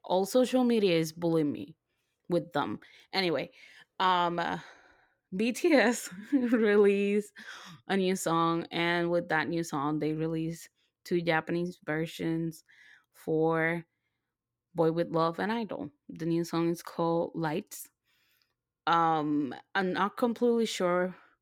all social media is bullying me with them anyway um b t s release a new song, and with that new song they release two japanese versions for boy with love and idol the new song is called lights um i'm not completely sure